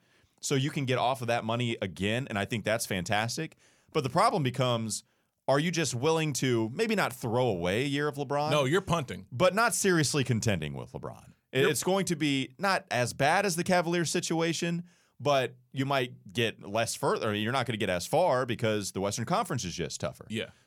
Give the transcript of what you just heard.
so you can get off of that money again, and I think that's fantastic. But the problem becomes are you just willing to maybe not throw away a year of LeBron? No, you're punting. But not seriously contending with LeBron. It's you're- going to be not as bad as the Cavaliers situation but you might get less further you're not going to get as far because the western conference is just tougher. Yeah.